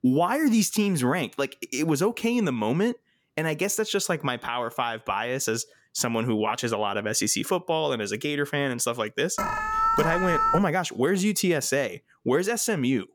why are these teams ranked? Like it was okay in the moment. And I guess that's just like my power five bias as. Someone who watches a lot of SEC football and is a Gator fan and stuff like this. But I went, oh my gosh, where's UTSA? Where's SMU?